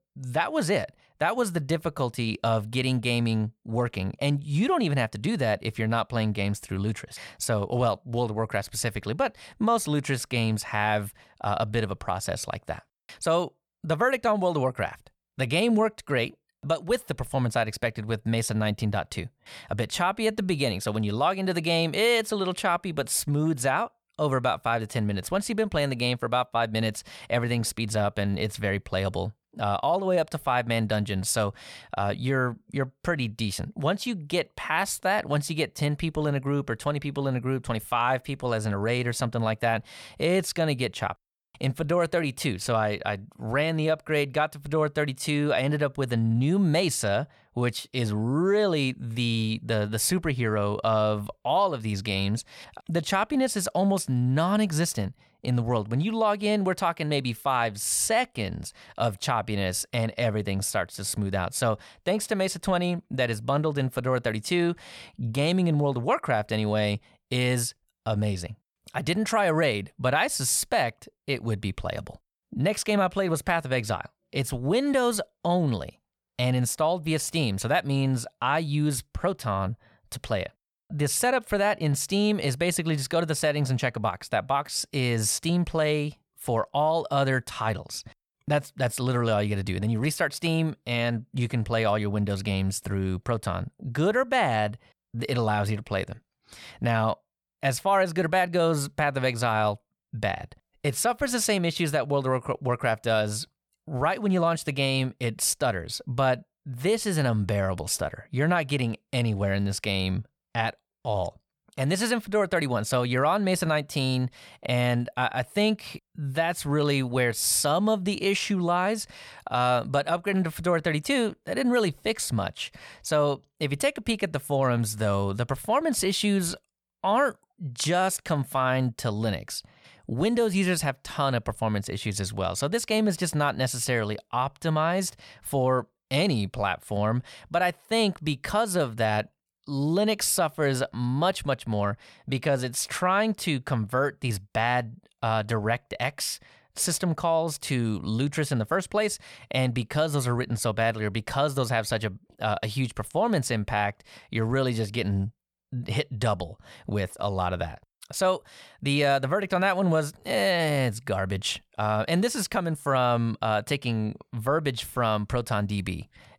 That was it. That was the difficulty of getting gaming working. And you don't even have to do that if you're not playing games through Lutris. So, well, World of Warcraft specifically, but most Lutris games have uh, a bit of a process like that. So, the verdict on World of Warcraft the game worked great, but with the performance I'd expected with Mesa 19.2. A bit choppy at the beginning. So, when you log into the game, it's a little choppy, but smooths out over about five to 10 minutes. Once you've been playing the game for about five minutes, everything speeds up and it's very playable. Uh, all the way up to five man dungeons. So uh, you're you're pretty decent. Once you get past that, once you get 10 people in a group or 20 people in a group, 25 people as in a raid or something like that, it's going to get chopped. In Fedora 32, so I, I ran the upgrade, got to Fedora 32, I ended up with a new Mesa, which is really the, the, the superhero of all of these games. The choppiness is almost non existent. In the world. When you log in, we're talking maybe five seconds of choppiness and everything starts to smooth out. So, thanks to Mesa 20 that is bundled in Fedora 32, gaming in World of Warcraft anyway is amazing. I didn't try a raid, but I suspect it would be playable. Next game I played was Path of Exile. It's Windows only and installed via Steam. So, that means I use Proton to play it. The setup for that in Steam is basically just go to the settings and check a box. That box is Steam Play for all other titles. That's, that's literally all you gotta do. Then you restart Steam and you can play all your Windows games through Proton. Good or bad, it allows you to play them. Now, as far as good or bad goes, Path of Exile, bad. It suffers the same issues that World of Warcraft does. Right when you launch the game, it stutters, but this is an unbearable stutter. You're not getting anywhere in this game. At all, and this is in Fedora 31. So you're on Mesa 19, and I think that's really where some of the issue lies. Uh, but upgrading to Fedora 32, that didn't really fix much. So if you take a peek at the forums, though, the performance issues aren't just confined to Linux. Windows users have ton of performance issues as well. So this game is just not necessarily optimized for any platform. But I think because of that. Linux suffers much, much more because it's trying to convert these bad uh, DirectX system calls to Lutris in the first place. And because those are written so badly, or because those have such a, uh, a huge performance impact, you're really just getting hit double with a lot of that. So, the uh, the verdict on that one was eh, it's garbage, uh, and this is coming from uh, taking verbiage from ProtonDB.